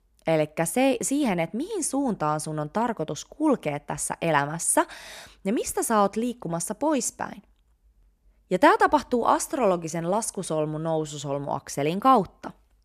Eli siihen, että mihin suuntaan sun on tarkoitus kulkea tässä elämässä ja mistä sä oot liikkumassa poispäin. Ja tämä tapahtuu astrologisen laskusolmu noususolmuakselin kautta.